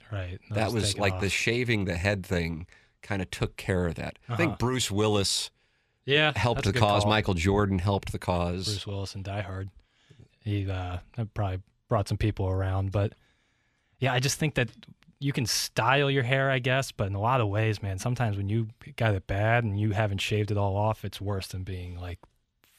right. That, that was like off. the shaving the head thing kind of took care of that. Uh-huh. I think Bruce Willis yeah, helped the cause. Call. Michael Jordan helped the cause. Bruce Willis and Die Hard. He uh, probably brought some people around. But yeah, I just think that you can style your hair, I guess, but in a lot of ways, man, sometimes when you got it bad and you haven't shaved it all off, it's worse than being like.